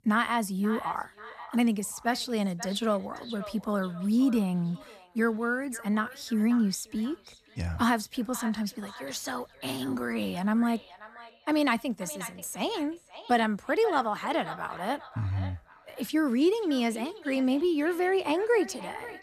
not as you are. And I think especially in a digital world where people are reading your words and not hearing you speak, yeah. I'll have people sometimes be like, You're so angry. And I'm like, I mean, I think this is insane, but I'm pretty level-headed about it. Mm-hmm. If you're reading me as angry, maybe you're very angry today.